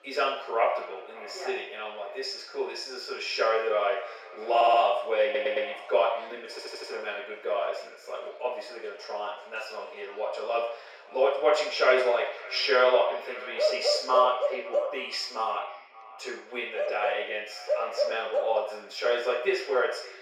is uncorruptible in this yeah. city and i'm like this is cool this is a sort of show that i love where you've got limited amount of good guys and it's like well obviously they're going to triumph and that's what i'm here to watch i love lo- watching shows like sherlock and things where you see smart people be smart to win the day against unsurmountable odds and shows like this where it's